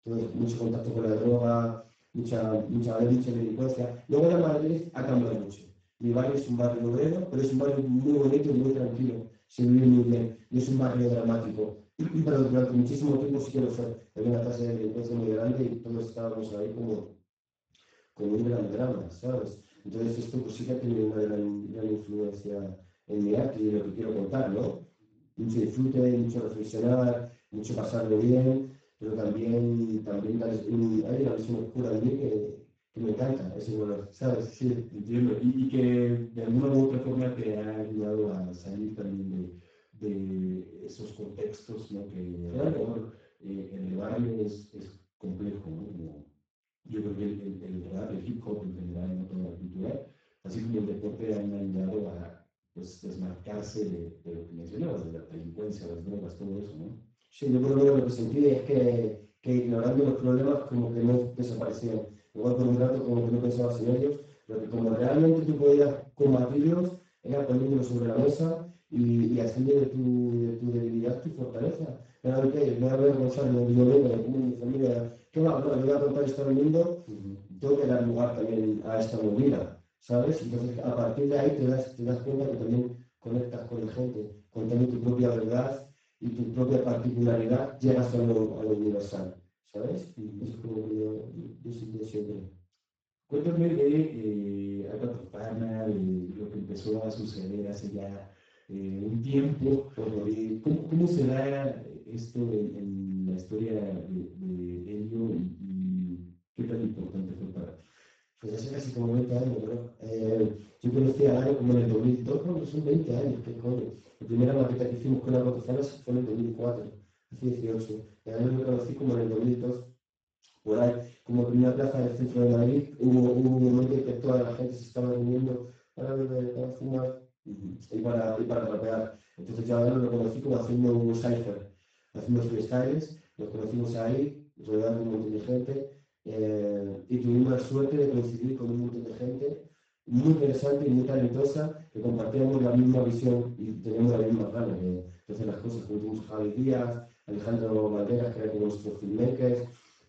todos, mucho contacto con la droga, mucha había mucha, mucha, mucha delincuencia. Luego ya Madrid ha cambiado mucho. Mi barrio es un barrio obrero, pero es un barrio muy bonito y muy tranquilo. Se vive muy bien. No es un barrio dramático, pero durante muchísimo tiempo sí que lo fue. Había una tasa de delincuencia muy grande y todos estábamos ahí como con un gran drama, ¿sabes? Entonces esto pues sí que ha tenido una gran gran influencia en mi arte y en lo que quiero contar, ¿no? Mucho disfrute, mucho reflexionar, mucho pasarlo bien, pero también también dar un... hay una visión oscura en mí que que me encanta ese color, ¿sabes? Sí. Entiendo. Y, y que de alguna u otra forma te ha ayudado a salir también de, de esos contextos, ¿no? Que a claro. lo mejor eh, en el barrio es, es complejo, ¿no? Como yo creo que el, el, el rap, el hip hop en general, no toda la cultura, así como el deporte han ayudado a pues desmarcarse de, de lo que mencionabas, de la delincuencia, las drogas, todo eso, ¿no? Sí, yo por lo menos lo que sentí es que, que ignorando los problemas como que no desaparecían. Igual por un rato como que no pensabas en ellos, pero que como realmente tú podías combatirlos, era poniéndolos sobre la mesa y, y haciendo de tu, de tu debilidad tu fortaleza. Pero, okay, me voy a avergonzar de donde yo vengo, de cómo es mi familia. ¿Qué va, bro? Yo voy a contar esto al mundo. Uh-huh. Y tengo que dar lugar también a esta movida. ¿Sabes? Entonces, a partir de ahí te das, te das cuenta que también conectas con la gente. Contando tu propia verdad y tu propia particularidad, llegas a lo, a lo universal. ¿Sabes? Uh-huh. Eso es como que lo, yo he sentido siempre. Cuéntame de eh, Aqua Tofana, de lo que empezó a suceder hace ya eh, un tiempo. Uh-huh. Eh, ¿cómo, ¿Cómo se da esto en, en la historia de, de Helio y, y qué tan importante fue para ti? Pues ya son casi como 20 años, bro. Eh, yo conocí a Dano como en el 2002. Bueno, son 20 años, qué coño. La primera maqueta que hicimos con Aquatofanas fue en el 2004, hace 18. Y a Dano lo conocí como en el 2002, por ahí, como que en una plaza del centro de Madrid hubo, hubo un momento en que toda la gente se estaba reuniendo para beber, para fumar uh-huh. y, para, y para rapear. Entonces yo a Dano lo conocí como haciendo un cipher, haciendo freestyles. Nos conocimos ahí, rodeados de un montón de gente. Eh, y tuvimos la suerte de coincidir con un montón de gente muy interesante y muy talentosa que compartíamos la misma visión y teníamos las mismas ganas de, de hacer las cosas. Conocimos a Javi Díaz, Alejandro Valderas, que eran como nuestros filmmakers,